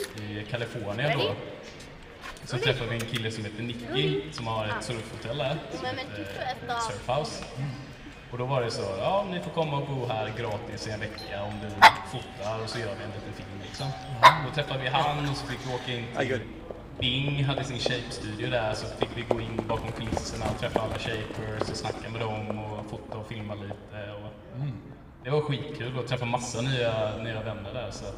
i Kalifornien då så träffade vi en kille som heter Nicky som har ett surfhotell där som heter Surfhouse. Mm. Då var det så ja ni får komma och bo här gratis i en vecka om du fotar och så gör vi en liten film. liksom. Ah. Och Då träffade vi han och så fick vi åka in till Bing hade sin shape studio där så fick vi gå in bakom kulisserna och träffa alla shapers och snacka med dem och fota och filma lite. Och mm. Det var skitkul att träffa massa nya, nya vänner där. Så